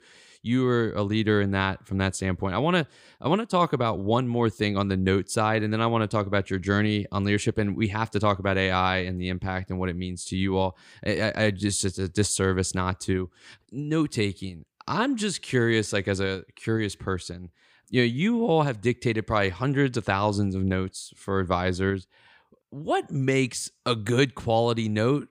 you are a leader in that from that standpoint. I want to I want to talk about one more thing on the note side, and then I want to talk about your journey on leadership. And we have to talk about AI and the impact and what it means to you all. I, I just just a disservice not to note taking. I'm just curious like as a curious person, you know you all have dictated probably hundreds of thousands of notes for advisors. What makes a good quality note?